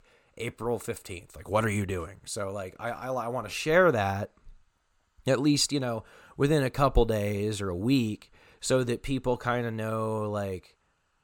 april 15th like what are you doing so like i i, I want to share that at least you know within a couple days or a week so that people kind of know like